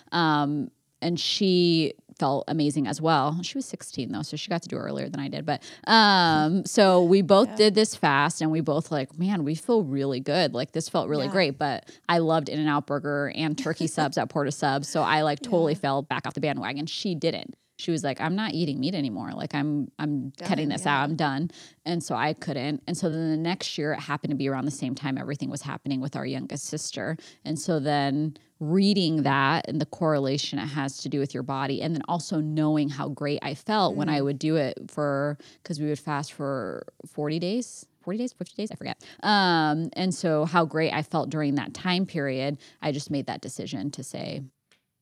Um, and she, felt amazing as well. She was sixteen though, so she got to do it earlier than I did. But um so we both yeah. did this fast and we both like, man, we feel really good. Like this felt really yeah. great. But I loved In and Out Burger and Turkey Subs at Porta Subs. So I like totally yeah. fell back off the bandwagon. She didn't. She was like, I'm not eating meat anymore. Like I'm I'm done, cutting this yeah. out. I'm done. And so I couldn't. And so then the next year it happened to be around the same time everything was happening with our youngest sister. And so then reading that and the correlation it has to do with your body, and then also knowing how great I felt mm-hmm. when I would do it for because we would fast for 40 days, 40 days, 50 days, I forget. Um, and so how great I felt during that time period, I just made that decision to say.